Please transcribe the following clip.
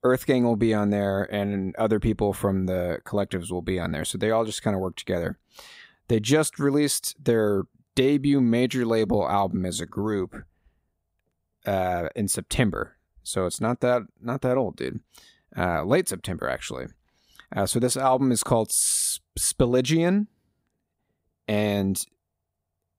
Earth Gang will be on there, and other people from the collectives will be on there. So they all just kind of work together. They just released their debut major label album as a group uh, in September. So it's not that not that old, dude. Uh, late September, actually. Uh, so this album is called S- Spiligian and